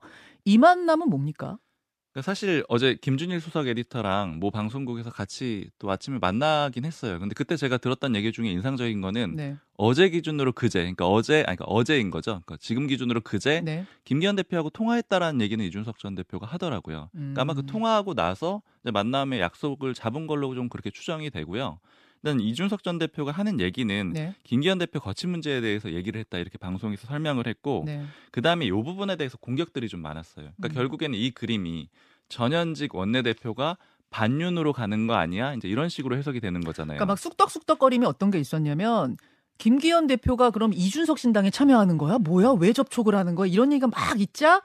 이만남은 뭡니까? 사실, 어제, 김준일 수석 에디터랑, 뭐, 방송국에서 같이 또 아침에 만나긴 했어요. 근데 그때 제가 들었던 얘기 중에 인상적인 거는, 네. 어제 기준으로 그제, 그러니까 어제, 아니, 그러니까 어제인 거죠. 그러니까 지금 기준으로 그제, 네. 김기현 대표하고 통화했다라는 얘기는 이준석 전 대표가 하더라고요. 음. 그러니까 아마 그 통화하고 나서, 이제 만남면 약속을 잡은 걸로 좀 그렇게 추정이 되고요. 일단 이준석 전 대표가 하는 얘기는 네. 김기현 대표 거친 문제에 대해서 얘기를 했다. 이렇게 방송에서 설명을 했고 네. 그다음에 이 부분에 대해서 공격들이 좀 많았어요. 그러니까 음. 결국에는 이 그림이 전현직 원내 대표가 반윤으로 가는 거 아니야? 이제 이런 식으로 해석이 되는 거잖아요. 그러니까 막 쑥덕쑥덕거림이 어떤 게 있었냐면 김기현 대표가 그럼 이준석 신당에 참여하는 거야? 뭐야? 왜접촉을 하는 거야? 이런 얘기가 막 있자